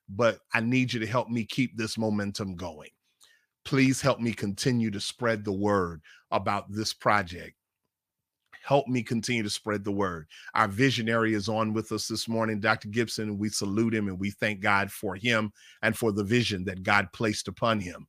But I need you to help me keep this momentum going. Please help me continue to spread the word about this project. Help me continue to spread the word. Our visionary is on with us this morning, Dr. Gibson. And we salute him and we thank God for him and for the vision that God placed upon him.